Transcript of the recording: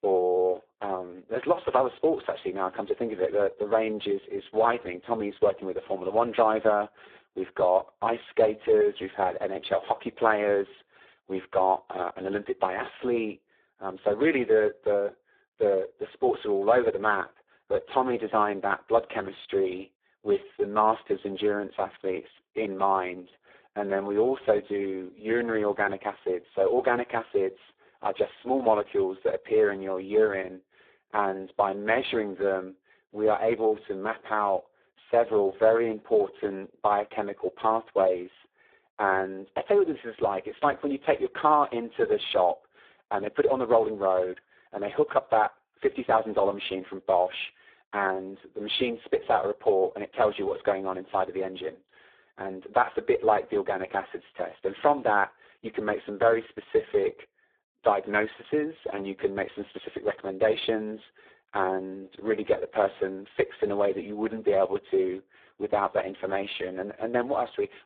or, um, there's lots of other sports actually. Now I come to think of it, the, the range is, is widening. Tommy's working with a Formula One driver. We've got ice skaters. We've had NHL hockey players. We've got uh, an Olympic biathlete. Um, so really the, the, the, the sports are all over the map but tommy designed that blood chemistry with the masters endurance athletes in mind and then we also do urinary organic acids so organic acids are just small molecules that appear in your urine and by measuring them we are able to map out several very important biochemical pathways and i tell you what this is like it's like when you take your car into the shop and they put it on the rolling road and they hook up that $50,000 machine from Bosch, and the machine spits out a report and it tells you what's going on inside of the engine. And that's a bit like the organic acids test. And from that, you can make some very specific diagnoses and you can make some specific recommendations and really get the person fixed in a way that you wouldn't be able to without that information. And, and then what else do we